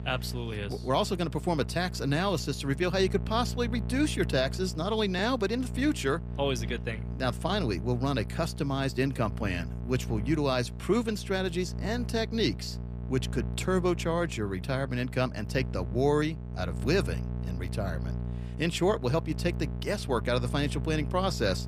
Absolutely is. We're also going to perform a tax analysis to reveal how you could possibly reduce your taxes not only now but in the future. Always a good thing. Now finally, we'll run a customized income plan which will utilize proven strategies and techniques which could turbocharge your retirement income and take the worry out of living in retirement. In short, we'll help you take the guesswork out of the financial planning process